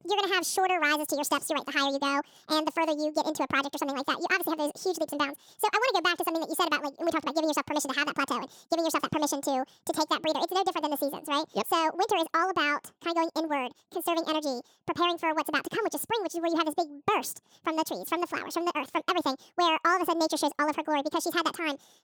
you're gonna have shorter rises to your steps you're right the higher you go and the further you get into a project or something like that, you obviously have those huge leaps and bounds. So I want to go back to something that you said about like and we talked about giving yourself permission to have that plateau and giving yourself that permission to to take that breather. It's no different than the seasons, right? Yep. So winter is all about kind of going inward, conserving energy, preparing for what's about to come, which is spring, which is where you have this big burst. From the trees, from the flowers, from the earth, from everything, where all of a sudden nature shows all of her glory because she's had that time